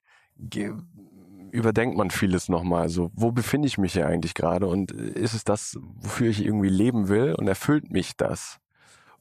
Ge- überdenkt man vieles nochmal, so, also, wo befinde ich mich hier eigentlich gerade und ist es das, wofür ich irgendwie leben will und erfüllt mich das?